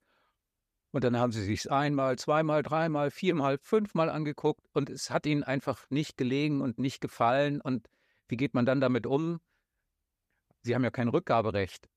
Und dann haben sie sich einmal, zweimal, dreimal, viermal, fünfmal angeguckt und es hat ihnen einfach nicht gelegen und nicht gefallen. Und wie geht man dann damit um? Sie haben ja kein Rückgaberecht.